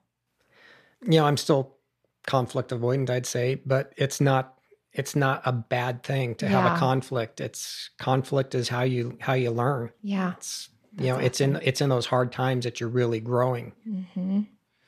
yeah i'm still conflict avoidant i'd say but it's not it's not a bad thing to yeah. have a conflict. It's conflict is how you how you learn. Yeah, it's, exactly. you know, it's in it's in those hard times that you're really growing.